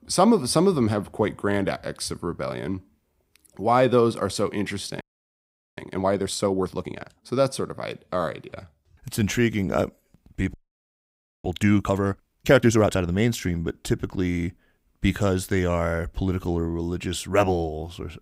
some of, some of them have quite grand acts of rebellion. Why those are so interesting and why they're so worth looking at. So that's sort of our idea. It's intriguing. Uh, people do cover characters who are outside of the mainstream, but typically because they are political or religious rebels or